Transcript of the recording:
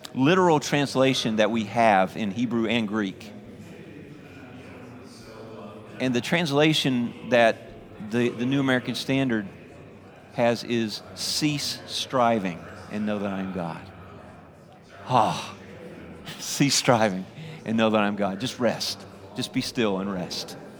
literal translation that we have in Hebrew and Greek. And the translation that the, the New American Standard has is cease striving. And know that I am God. Ah, oh, cease striving and know that I am God. Just rest. Just be still and rest.